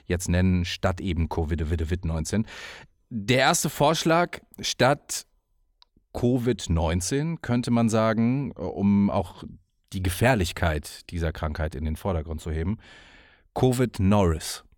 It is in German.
jetzt nennen, statt eben Covid-19. Der erste Vorschlag, statt Covid-19 könnte man sagen, um auch die Gefährlichkeit dieser Krankheit in den Vordergrund zu heben, Covid-Norris.